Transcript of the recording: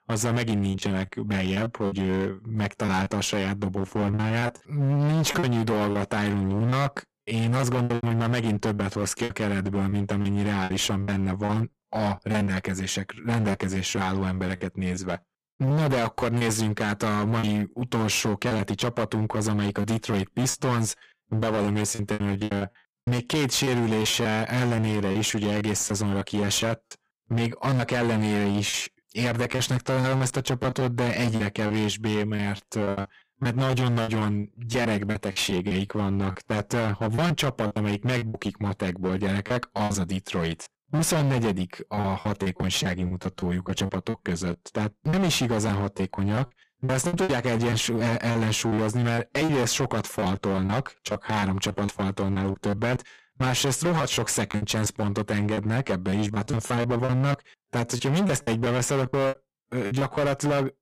azzal megint nincsenek beljebb, hogy ő megtalálta a saját dobó formáját. Nincs könnyű dolga a Tyron Loonak. Én azt gondolom, hogy már megint többet hoz ki a keretből, mint amennyi reálisan benne van a rendelkezések, rendelkezésre álló embereket nézve. Na de akkor nézzünk át a mai utolsó keleti csapatunkhoz, amelyik a Detroit Pistons. Bevallom őszintén, hogy még két sérülése ellenére is, ugye egész szezonra kiesett. Még annak ellenére is érdekesnek találom ezt a csapatot, de egyre kevésbé, mert mert nagyon-nagyon gyerekbetegségeik vannak. Tehát ha van csapat, amelyik megbukik matekból gyerekek, az a Detroit. 24. a hatékonysági mutatójuk a csapatok között. Tehát nem is igazán hatékonyak, de ezt nem tudják egy egyensú- ellensúlyozni, mert egyrészt sokat faltolnak, csak három csapat faltol többet, többet, másrészt rohadt sok second chance pontot engednek, ebbe is button five-ba vannak, tehát hogyha mindezt egybe veszed, akkor gyakorlatilag